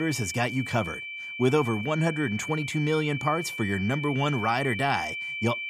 has got you covered. With over 122 million parts for your number one ride or die, you'll